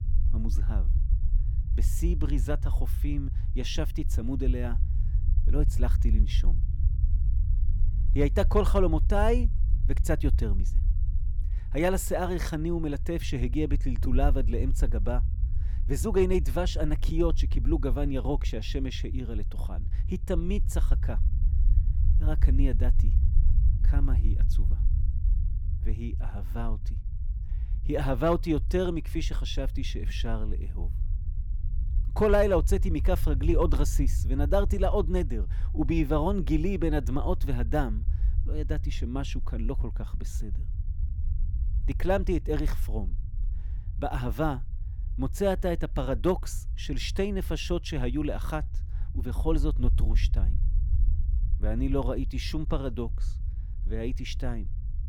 המוזהב. בשיא בריזת החופים ישבתי צמוד אליה ולא הצלחתי לנשום. היא הייתה כל חלומותיי וקצת יותר מזה. היה לה שיער יחני ומלטף שהגיע בטלטוליו עד לאמצע גבה, וזוג עיני דבש ענקיות שקיבלו גוון ירוק שהשמש האירה לתוכן. היא תמיד צחקה. ורק אני ידעתי כמה היא עצובה. והיא אהבה אותי. היא אהבה אותי יותר מכפי שחשבתי שאפשר לאהוב. כל לילה הוצאתי מכף רגלי עוד רסיס, ונדרתי לה עוד נדר, ובעיוורון גילי בין הדמעות והדם, לא ידעתי שמשהו כאן לא כל כך בסדר. דקלמתי את ערך פרום. באהבה מוצא אתה את הפרדוקס של שתי נפשות שהיו לאחת, ובכל זאת נותרו שתיים. ואני לא ראיתי שום פרדוקס, והייתי שתיים,